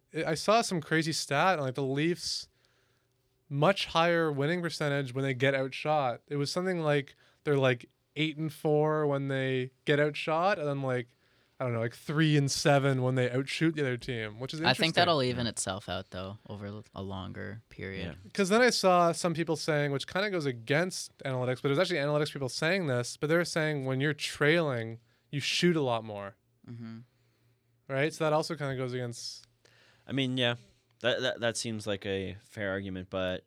i saw some crazy stat on like the leafs much higher winning percentage when they get outshot it was something like they're like eight and four when they get outshot and then like I don't know, like three and seven when they outshoot the other team, which is. Interesting. I think that'll even yeah. itself out though over a longer period. Because yeah. then I saw some people saying, which kind of goes against analytics, but it was actually analytics people saying this. But they're saying when you're trailing, you shoot a lot more, mm-hmm. right? So that also kind of goes against. I mean, yeah, that, that that seems like a fair argument, but